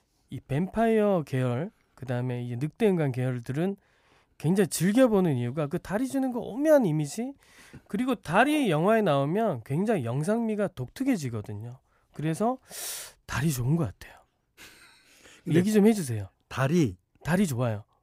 이뱀파이어 계열 그다음에 이 늑대 인간 계열들은. 굉장히 즐겨보는 이유가 그 달이 주는 거 오묘한 이미지. 그리고 달이 영화에 나오면 굉장히 영상미가 독특해지거든요. 그래서 달이 좋은 것 같아요. 얘기 좀 해주세요. 달이. 달이 좋아요.